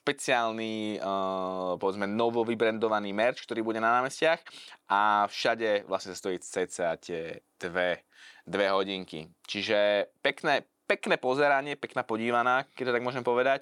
uh, povedzme, novo merch, ktorý bude na námestiach a všade vlastne sa stojí cca tie 2 hodinky. Čiže pekné, Pekné pozeranie, pekná podívaná, keď to tak môžem